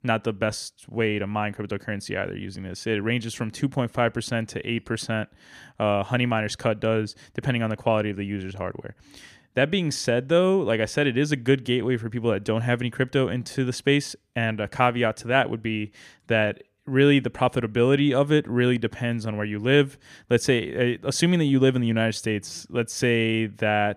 Not the best way to mine cryptocurrency either using this. It ranges from 2.5% to 8%. Uh, honey Miner's Cut does, depending on the quality of the user's hardware. That being said, though, like I said, it is a good gateway for people that don't have any crypto into the space. And a caveat to that would be that really the profitability of it really depends on where you live. Let's say, assuming that you live in the United States, let's say